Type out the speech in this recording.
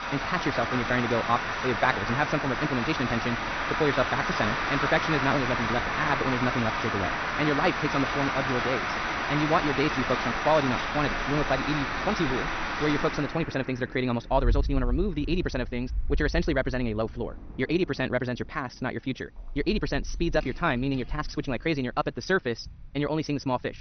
and catch yourself when you're starting to go op- backwards, and have some form of implementation intention to pull yourself back to center. And perfection is not when there's nothing left to add, but when there's nothing left to take away. And your life takes on the form of your days. And you want your days to be focused on quality, not quantity. You want to apply the 80-20 rule where you're focused on the 20% of things that are creating almost all the results. And you want to remove the 80% of things, which are essentially representing a low floor. Your 80% represents your past, not your future. Your 80% speeds up your time, meaning your task switching like crazy and you're up at the surface and you're only seeing the small